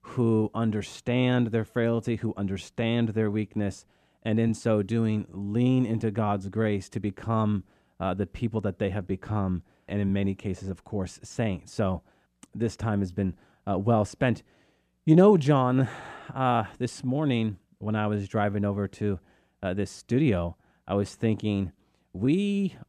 who understand their frailty, who understand their weakness, and in so doing, lean into God's grace to become uh, the people that they have become, and in many cases, of course, saints. So this time has been uh, well spent. You know, John, uh, this morning when I was driving over to uh, this studio, I was thinking, we